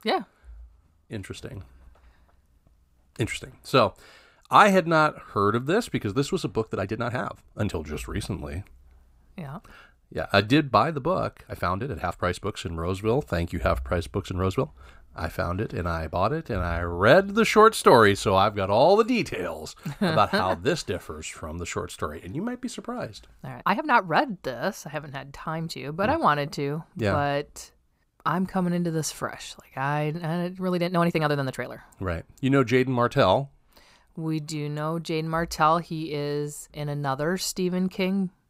Yeah. Interesting. Interesting. So. I had not heard of this because this was a book that I did not have until just recently. Yeah. Yeah, I did buy the book. I found it at Half Price Books in Roseville. Thank you Half Price Books in Roseville. I found it and I bought it and I read the short story, so I've got all the details about how this differs from the short story and you might be surprised. All right. I have not read this. I haven't had time to, but mm-hmm. I wanted to. Yeah. But I'm coming into this fresh, like I, I really didn't know anything other than the trailer. Right. You know Jaden Martell. We do know Jaden Martell. He is in another Stephen King